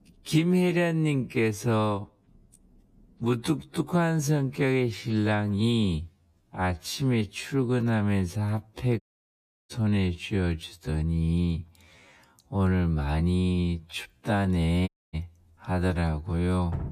김혜련님께서 무뚝뚝한 성격의 신랑이 아침에 출근하면서 핫팩을 손에 쥐어주더니 오늘 많이 춥다네 하더라고요.